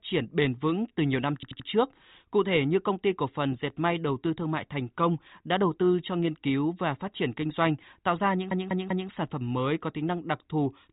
triển bền vững từ nhiều năm trước cụ thể như công ty cổ phần dệt may đầu tư thương mại thành công đã đầu tư cho nghiên cứu và phát triển kinh doanh tạo ra những sản phẩm mới có tính năng đặc thù